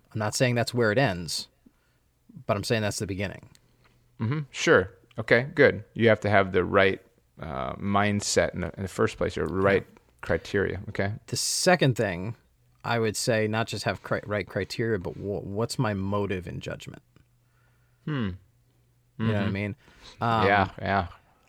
I'm not saying that's where it ends, but I'm saying that's the beginning. Mm-hmm. Sure. Okay. Good. You have to have the right. Uh, mindset in the, in the first place, or right criteria. Okay. The second thing I would say, not just have cri- right criteria, but w- what's my motive in judgment? Hmm. Mm-hmm. You know what I mean? Um, yeah, yeah.